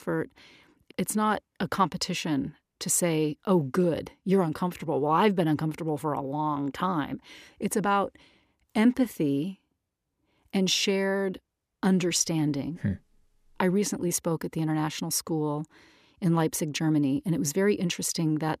it's not a competition to say, oh, good, you're uncomfortable. Well, I've been uncomfortable for a long time. It's about, empathy and shared understanding hmm. i recently spoke at the international school in leipzig germany and it was very interesting that